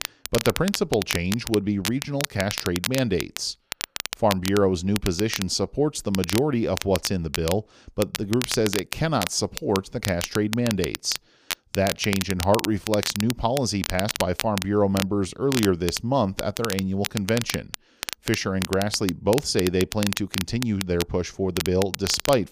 but the principal change would be regional cash trade mandates. Farm Bureau's new position supports the majority of what's in the bill, but the group says it cannot support the cash trade mandates. That change in heart reflects new policy passed by Farm Bureau members earlier this month at their annual convention. Fisher and Grassley both say they plan to continue their push for the bill despite